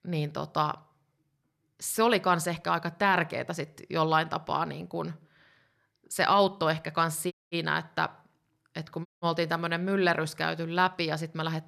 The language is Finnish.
niin tota, se oli kans ehkä aika tärkeää jollain tapaa, niin kun, se auttoi ehkä kans siinä, että et kun me oltiin tämmöinen myllerys käyty läpi ja sitten me